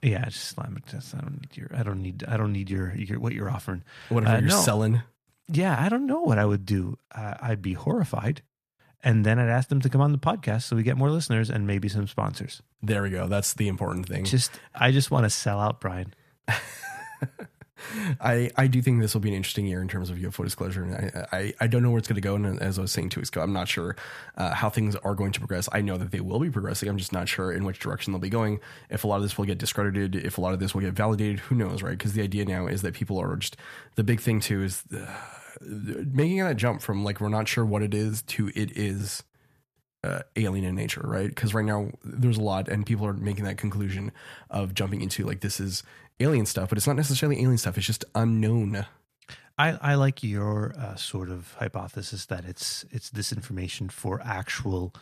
yeah, just slam it. I don't need your. I don't need. I don't need your. your what you're offering. Whatever uh, you're no. selling. Yeah, I don't know what I would do. I, I'd be horrified, and then I'd ask them to come on the podcast so we get more listeners and maybe some sponsors. There we go. That's the important thing. Just I just want to sell out, Brian. I, I do think this will be an interesting year in terms of UFO disclosure, and I I, I don't know where it's going to go. And as I was saying two weeks ago, I'm not sure uh, how things are going to progress. I know that they will be progressing. I'm just not sure in which direction they'll be going. If a lot of this will get discredited, if a lot of this will get validated, who knows, right? Because the idea now is that people are just the big thing too is uh, making that jump from like we're not sure what it is to it is uh, alien in nature, right? Because right now there's a lot, and people are making that conclusion of jumping into like this is. Alien stuff, but it's not necessarily alien stuff. It's just unknown. I, I like your uh, sort of hypothesis that it's it's disinformation for actual